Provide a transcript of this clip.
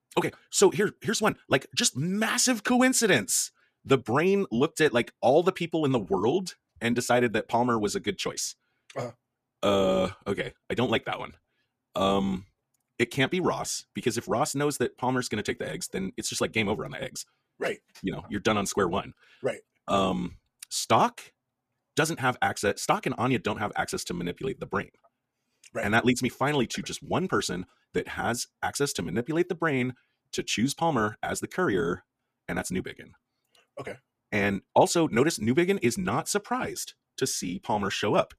okay so here's here's one like just massive coincidence the brain looked at like all the people in the world and decided that Palmer was a good choice. Uh huh. Uh, okay, I don't like that one. Um, it can't be Ross because if Ross knows that Palmer's gonna take the eggs, then it's just like game over on the eggs, right? You know, you're done on square one, right? Um, stock doesn't have access stock and anya don't have access to manipulate the brain right. and that leads me finally to just one person that has access to manipulate the brain to choose palmer as the courier and that's newbiggin okay and also notice newbiggin is not surprised to see Palmer show up